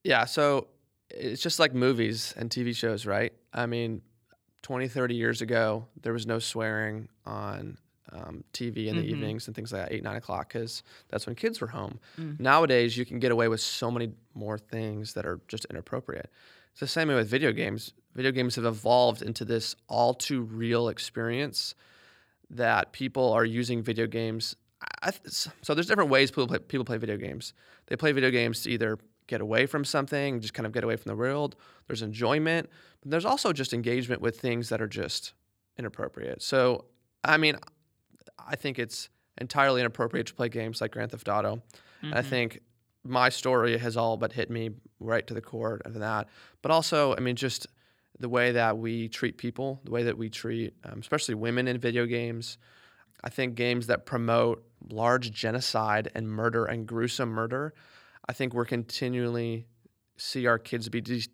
Yeah. So. It's just like movies and TV shows, right? I mean, 20, 30 years ago, there was no swearing on um, TV in the mm-hmm. evenings and things like that, 8, 9 o'clock, because that's when kids were home. Mm-hmm. Nowadays, you can get away with so many more things that are just inappropriate. It's the same way with video games. Video games have evolved into this all-too-real experience that people are using video games. So there's different ways people play video games. They play video games to either... Get away from something, just kind of get away from the world. There's enjoyment, but there's also just engagement with things that are just inappropriate. So, I mean, I think it's entirely inappropriate to play games like Grand Theft Auto. Mm-hmm. I think my story has all but hit me right to the core of that. But also, I mean, just the way that we treat people, the way that we treat, um, especially women in video games. I think games that promote large genocide and murder and gruesome murder. I think we're continually see our kids be de-